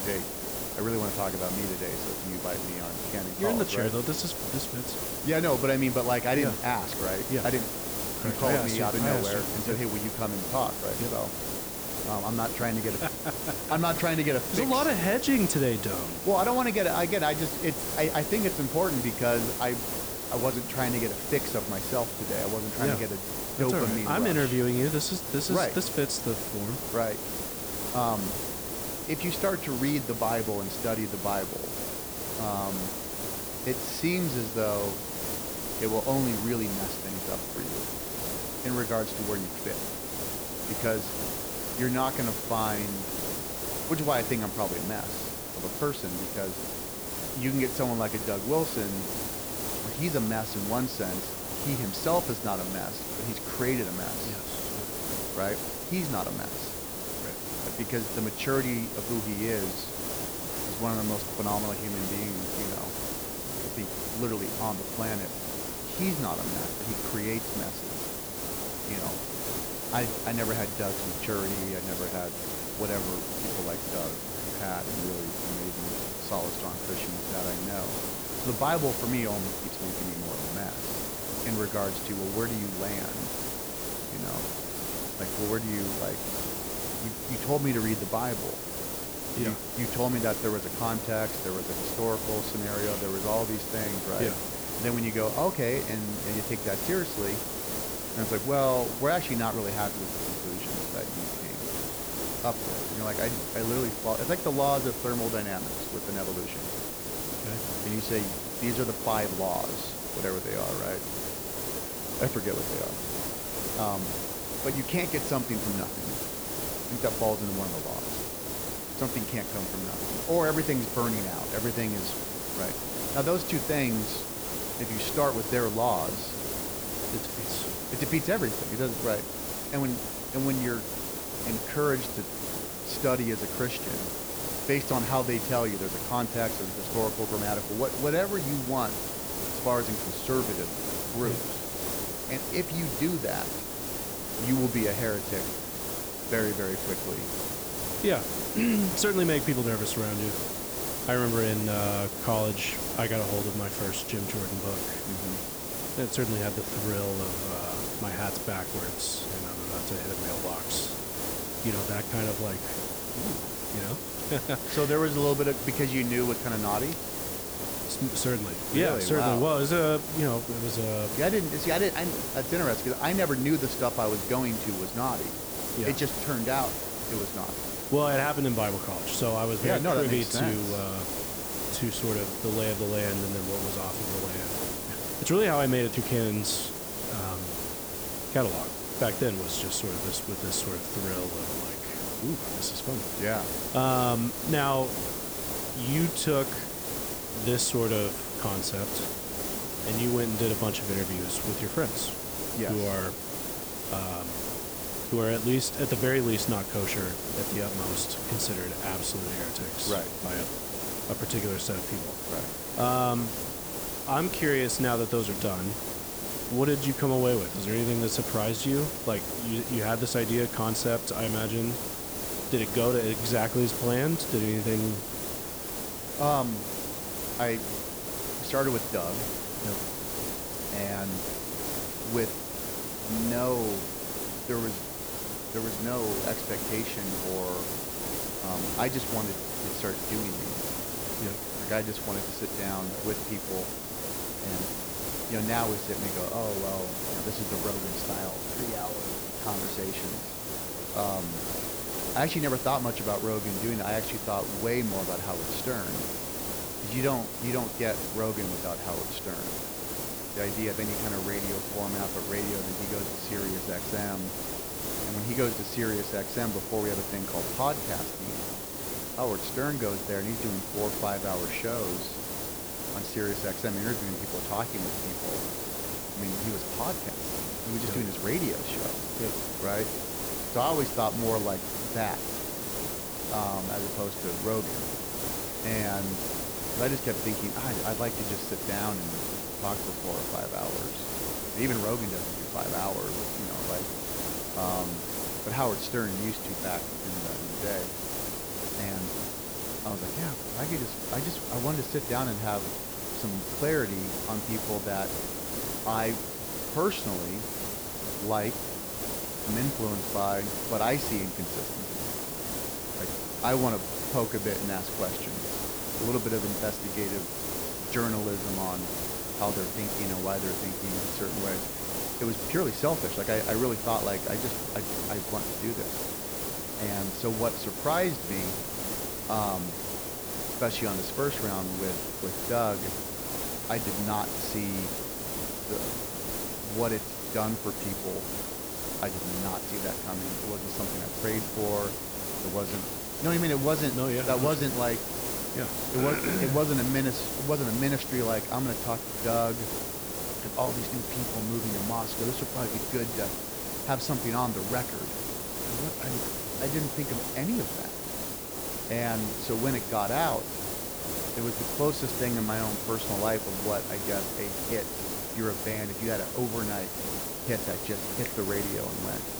Jake, I really want to talk about me today." So can you invite me on? Canon you're in the chair right? though. This is this fits. Yeah, no, but I mean, but like, I didn't yeah. ask, right? Yeah, I didn't. Correct. call I me you. out of I nowhere and said, you. "Hey, will you come and talk?" Right. Yep. So, um, I'm not trying to get a. F- I'm not trying to get a. Fix. There's a lot of hedging today, Doan. Well, I don't want to get. Again, I, I just it's. I, I think it's important because I I wasn't trying to get a fix of myself today. I wasn't trying yeah. to get a That's dopamine right. I'm rush. I'm interviewing you. This is this is right. this fits the form right. Um, if you start to read the Bible and study the Bible, um, it seems as though it will only really mess things up for you in regards to where you fit, because you're not gonna find which is why I think I'm probably a mess of a person, because you can get someone like a Doug Wilson, where he's a mess in one sense. He himself is not a mess, but he's created a mess. Yes. Yep. Right? He's not a mess. Because the maturity of who he is as one of the most phenomenal human beings, you know, I think literally on the planet, he's not a mess, but he creates messes. You know, I I never had Doug's maturity. I never had whatever people like Doug have had and really amazing, solid, strong Christians that I know. So the Bible for me only keeps making me more of a mess in regards to, well, where do you land? You know, like, well, where do you like? You, you told me to read the Bible. Yeah. You, you told me that there was a context, there was a historical scenario, there was all these things, right? Yeah. Then when you go, okay, and, and you take that seriously, and it's like, well, we're actually not really happy with the conclusions that you came up with. And you're like, I, I literally fall. It's like the laws of thermodynamics with an evolutionist. Okay. And you say, these are the five laws, whatever they are, right? I forget what they are. Um, but you can't get something from nothing. I think that falls into one of the laws. Something can't come from nothing. Or everything's burning out. Everything is right. Now, those two things, if you start with their laws, it defeats. It defeats everything. It doesn't, right? And when and when you're encouraged to study as a Christian, based on how they tell you, there's a context, there's a historical, grammatical, what, whatever you want as far as in conservative groups. Yep. And if you do that, you will be a heretic. Very very quickly, yeah. certainly make people nervous around you. I remember in uh, college, I got a hold of my first Jim Jordan book, mm-hmm. and it certainly had the thrill of uh, my hat's backwards and I'm about to hit a mailbox. You know that kind of like, ooh, you know. so there was a little bit of because you knew it was kind of naughty. S- certainly, really? yeah. Certainly wow. well, it was a you know it was a. See, I didn't see. I didn't. That's interesting because I never knew the stuff I was going to was naughty. Yeah. It just turned out it was naughty. Well, it happened in Bible college, so I was very privy yeah, no, to uh, to sort of the lay of the land, and then what was off of the land, and it's really how I made it through Canon's um, catalog back then. Was just sort of this with this sort of thrill of like, "Ooh, this is fun!" Yeah. Um, Now you took this sort of concept, and you went and did a bunch of interviews with your friends, yes. who are. Um, who are at least, at the very least, not kosher, at the utmost considered absolute heretics right. by a, a particular set of people. Right. Um, I'm curious now that those are done, what did you come away with? Is there anything that surprised you? Like you you had this idea, concept, I imagine. Did it go to exactly as planned? Did anything? Um I I started with Doug. Yep. And with no there was there was no expectation or um, I just wanted to start doing these. Yeah, like I just wanted to sit down with people, and you know, now we sit and we go, oh well, you know, this is the Rogan style three- hour conversations. Um, I actually never thought much about Rogan doing. It. I actually thought way more about Howard Stern because you don't you don't get Rogan without Howard Stern, the idea of any kind of radio format but radio then he goes to Sirius XM. And when he goes to Sirius XM, before we have a thing called podcasting, Howard Stern goes there and he's doing four or five hour shows on Sirius XM, interviewing people, talking with people. I mean, he was podcasting, he was just yep. doing his radio show. Yeah. Right. So I always thought more like that um, as opposed to Rogan. And so I just kept thinking, oh, I'd, I'd like to just sit down and talk for four or five hours. Even Rogan doesn't do five hours or, you know, like, um, but howard stern used to back in the in the day and i was like yeah if, if i could just i just i wanted to sit down and have some clarity on people that i personally like am influenced by but i see inconsistencies like i want to poke a bit and ask questions a little bit of investigative journalism on how they're thinking and why they're thinking certain ways it was purely selfish like i, I really thought like i just I, I want to do this and so what surprised me um, especially on this first round with with doug i did not see the what it's done for people i did not see that coming it wasn't something i prayed for it wasn't no you I mean it wasn't no yeah that no, wasn't like yeah it wasn't, it wasn't a minis- it wasn't a ministry like i'm going to talk to doug at all these new people moving to Moscow, this would probably be good to have something on the record. I, l- I, l- I didn't think of any of that. And so when it got out, it was the closest thing in my own personal life of what I guess a hit, if you're a band, if you had an overnight hit that just hit the radio and went,